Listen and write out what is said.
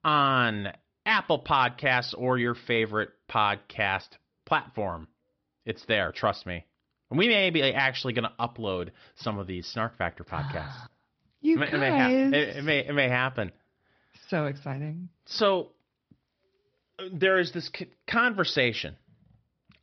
on Apple Podcasts or your favorite podcast platform. It's there, trust me we may be actually going to upload some of these snark factor podcasts. Uh, you it, guys. May, it, may hap- it, it may it may happen. So exciting. So there is this conversation